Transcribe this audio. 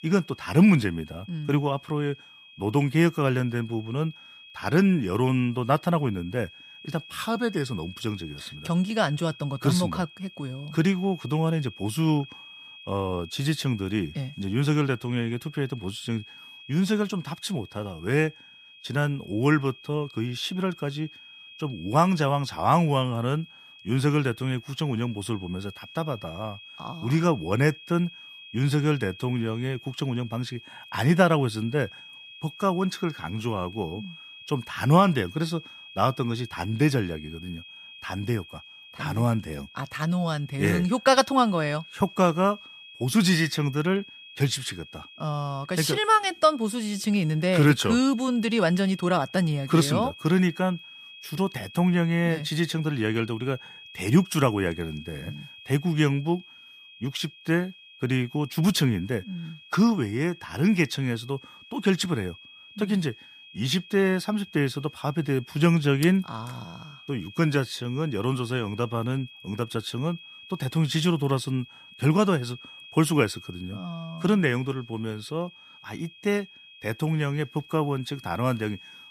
이건 또 다른 문제입니다. 음. 그리고 앞으로의 노동개혁과 관련된 부분은 다른 여론도 나타나고 있는데 일단 파업에 대해서 너무 부정적이었습니다. 경기가 안 좋았던 것도. 한목했고요 그리고 그동안에 이제 보수 어, 지지층들이 네. 이제 윤석열 대통령에게 투표했던 보수 층 윤석열 좀 답지 못하다. 왜 지난 5월부터 거의 11월까지 좀 우왕좌왕 좌왕우왕하는 윤석열 대통령의 국정운영 모습을 보면서 답답하다. 아. 우리가 원했던 윤석열 대통령의 국정운영 방식이 아니다라고 했었는데 법과 원칙을 강조하고 좀 단호한 대응. 그래서 나왔던 것이 단대전략이거든요. 단대효과. 단호한 대응. 아 단호한 대응. 네. 효과가 통한 거예요? 효과가 보수지지층들을 결집시켰다. 어 그러니까 그러니까, 실망했던 보수지지층이 있는데 그렇죠. 그분들이 완전히 돌아왔다는 이야기예요? 그렇습니다. 그러니까 주로 대통령의 네. 지지층들을 이야기할 때 우리가 대륙주라고 이야기하는데 음. 대구, 경북 60대 그리고 주부층인데 음. 그 외에 다른 계층에서도 또 결집을 해요. 음. 특히 이제 20대, 30대에서도 파업에 대해 부정적인 아. 또 유권자층은 여론조사에 응답하는 응답자층은 또 대통령 지지로 돌아선 결과도 해서 볼 수가 있었거든요. 어. 그런 내용들을 보면서 아, 이때 대통령의 법과 원칙 단호한 대응 이